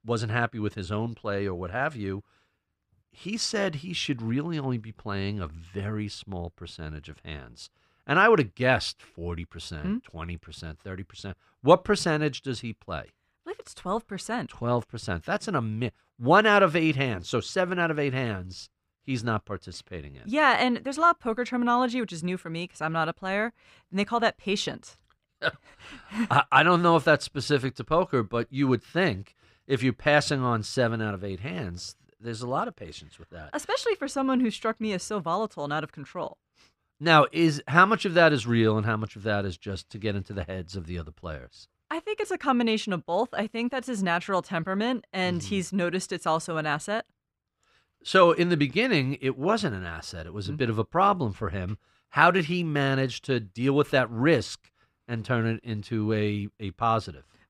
wasn't happy with his own play or what have you, he said he should really only be playing a very small percentage of hands. And I would have guessed 40%, mm-hmm. 20%, 30%. What percentage does he play? I believe it's 12%. 12%. That's an one out of eight hands. So seven out of eight hands he's not participating in. Yeah. And there's a lot of poker terminology, which is new for me because I'm not a player. And they call that patient. i don't know if that's specific to poker but you would think if you're passing on seven out of eight hands there's a lot of patience with that especially for someone who struck me as so volatile and out of control now is how much of that is real and how much of that is just to get into the heads of the other players i think it's a combination of both i think that's his natural temperament and mm-hmm. he's noticed it's also an asset so in the beginning it wasn't an asset it was a mm-hmm. bit of a problem for him how did he manage to deal with that risk and turn it into a, a positive